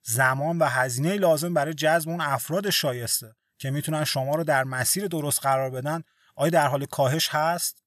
زمان و هزینه لازم برای جذب اون افراد شایسته که میتونن شما رو در مسیر درست قرار بدن آیا در حال کاهش هست